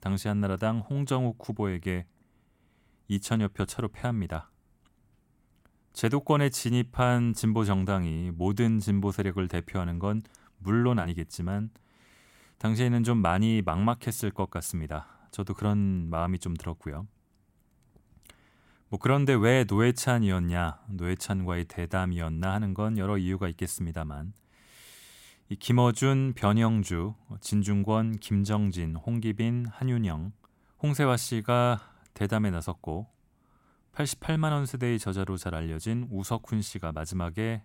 당시 한나라당 홍정욱 후보에게 2천여 표 차로 패합니다. 제도권에 진입한 진보 정당이 모든 진보 세력을 대표하는 건 물론 아니겠지만 당시에는 좀 많이 막막했을 것 같습니다. 저도 그런 마음이 좀 들었고요. 뭐 그런데 왜 노회찬이었냐 노회찬과의 대담이었나 하는 건 여러 이유가 있겠습니다만 이 김어준, 변영주, 진중권, 김정진, 홍기빈, 한윤영, 홍세화씨가 대담에 나섰고 88만원 세대의 저자로 잘 알려진 우석훈씨가 마지막에